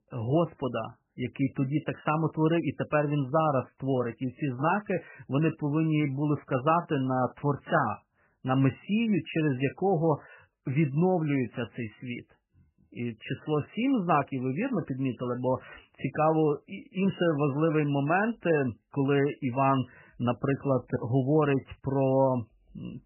Господа, який тоді так само творив, і тепер він зараз творить. І ці знаки вони повинні були вказати на Творця, на Месію, через якого відновлюється цей світ. І число сім знаків, ви вірно підмітили, бо цікаво інший важливий момент, коли Іван, наприклад, говорить про,